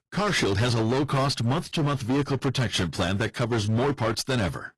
CarShield has a low-cost month-to-month vehicle protection plan that covers more parts than ever.